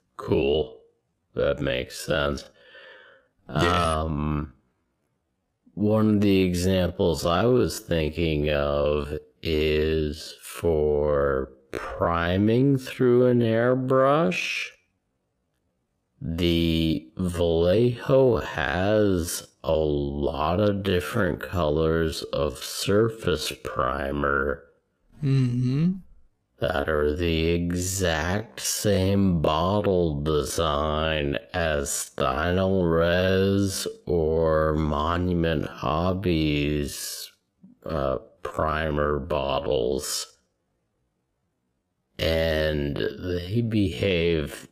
Cool. That makes sense. Yeah. Um, one of the examples I was thinking of is for priming through an airbrush. The Vallejo has a lot of different colors of surface primer mm-hmm. that are the exact same bottle design as Dynal Res or Monument Hobbies uh, primer bottles. And they behave